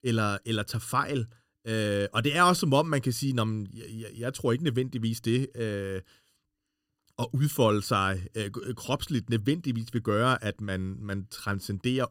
eller, eller tager fejl. Øh, og det er også som om, man kan sige, at jeg, jeg tror ikke nødvendigvis, det øh, at udfolde sig øh, kropsligt nødvendigvis vil gøre, at man, man transcenderer